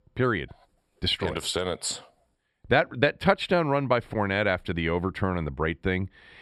Period. Destroyed. End of sentence. That, that touchdown run by Fournette after the overturn and the break thing,